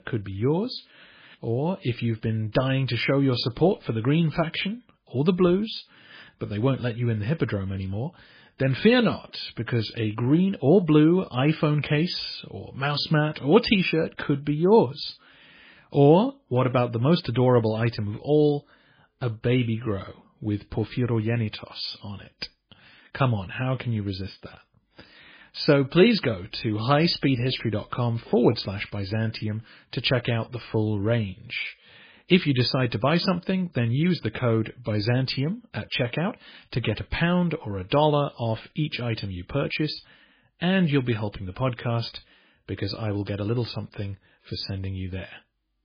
could be yours. Or if you've been dying to show your support for the Green faction or the Blues, but they won't let you in the Hippodrome anymore, then fear not, because a green or blue iPhone case or mouse mat or t shirt could be yours. Or, what about the most adorable item of all, a baby grow with Porphyrogenitos on it? Come on, how can you resist that? So please go to highspeedhistory.com forward slash Byzantium to check out the full range. If you decide to buy something, then use the code Byzantium at checkout to get a pound or a dollar off each item you purchase. And you'll be helping the podcast because I will get a little something for sending you there.